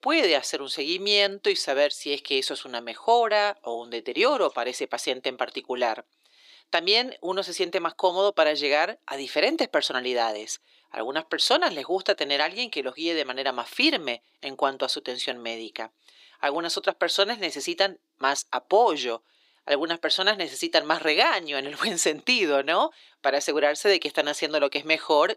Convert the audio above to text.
hacer un seguimiento y saber si es que eso es una mejora o un deterioro para ese paciente en particular. También uno se siente más cómodo para llegar a diferentes personalidades. A algunas personas les gusta tener a alguien que los guíe de manera más firme en cuanto a su atención médica, a algunas otras personas necesitan más apoyo. Algunas personas necesitan más regaño en el buen sentido, ¿no? Para asegurarse de que están haciendo lo que es mejor